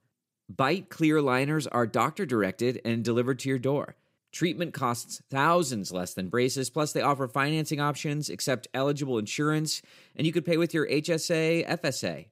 Bite clear liners are doctor directed and delivered to your door. Treatment costs thousands less than braces, plus, they offer financing options, accept eligible insurance, and you could pay with your HSA, FSA.